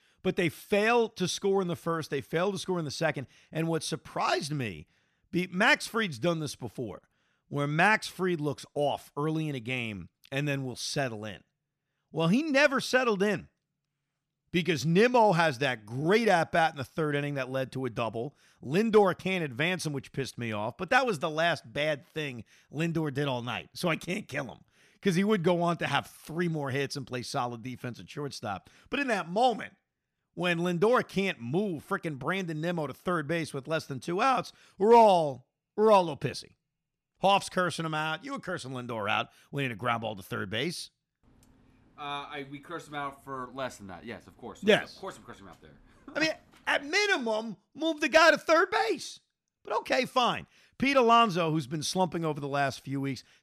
But they fail to score in the first, they fail to score in the second. And what surprised me be, Max Fried's done this before, where Max Fried looks off early in a game and then will settle in. Well, he never settled in because nimmo has that great at-bat in the third inning that led to a double lindor can't advance him which pissed me off but that was the last bad thing lindor did all night so i can't kill him because he would go on to have three more hits and play solid defense at shortstop but in that moment when lindor can't move freaking brandon nimmo to third base with less than two outs we're all we're all a little pissy hoff's cursing him out you were cursing lindor out we need a ground ball to third base uh, I, we curse him out for less than that yes of course yes of course i'm cursing him out there i mean at minimum move the guy to third base but okay fine pete alonzo who's been slumping over the last few weeks